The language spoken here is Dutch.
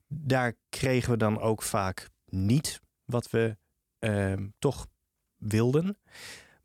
daar kregen we dan ook vaak niet wat we um, toch wilden.